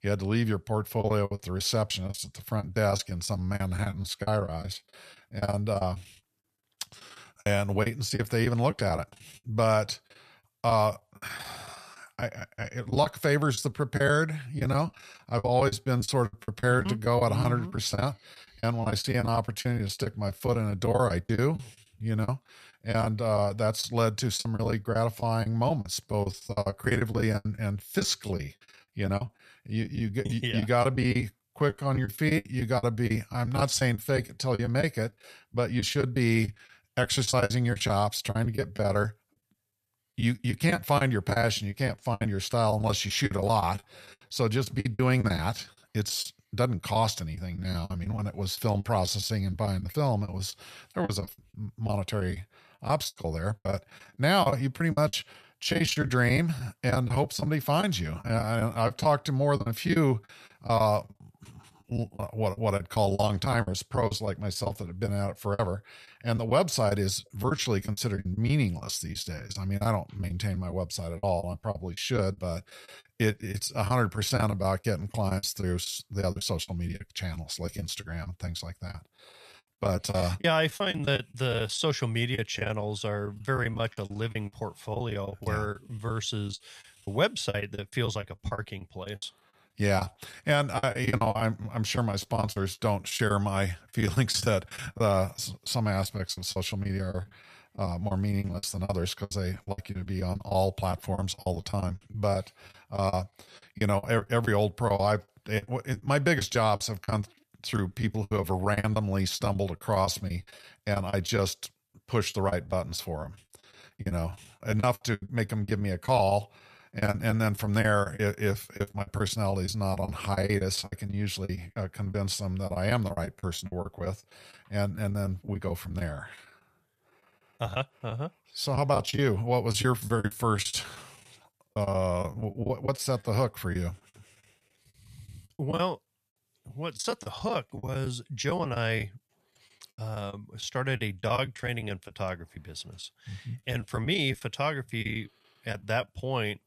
You had to leave your portfolio with the receptionist at the front desk in some Manhattan skyrise, and uh, and wait and see if they even looked at it. But. Uh, I, I, I, luck favors the prepared. You know, I've always been sort of prepared mm-hmm. to go at a hundred percent. And when I see an opportunity to stick my foot in a door, I do, you know, and uh, that's led to some really gratifying moments, both uh, creatively and, and fiscally. You know, you, you, get, yeah. you, you got to be quick on your feet. You got to be, I'm not saying fake it till you make it, but you should be exercising your chops, trying to get better. You, you can't find your passion you can't find your style unless you shoot a lot so just be doing that it's doesn't cost anything now i mean when it was film processing and buying the film it was there was a monetary obstacle there but now you pretty much chase your dream and hope somebody finds you and i've talked to more than a few uh, what what I'd call long timers pros like myself that have been at it forever. and the website is virtually considered meaningless these days. I mean, I don't maintain my website at all. I probably should, but it it's a hundred percent about getting clients through the other social media channels like Instagram and things like that. but uh, yeah, I find that the social media channels are very much a living portfolio where yeah. versus a website that feels like a parking place. Yeah, and I, you know, I'm, I'm sure my sponsors don't share my feelings that the, some aspects of social media are uh, more meaningless than others because they like you to be on all platforms all the time. But, uh, you know, every, every old pro, I, it, it, my biggest jobs have come through people who have randomly stumbled across me, and I just push the right buttons for them, you know, enough to make them give me a call and and then from there if if my personality is not on hiatus i can usually uh, convince them that i am the right person to work with and and then we go from there uh-huh uh-huh so how about you what was your very first uh what what set the hook for you well what set the hook was joe and i uh, started a dog training and photography business mm-hmm. and for me photography at that point,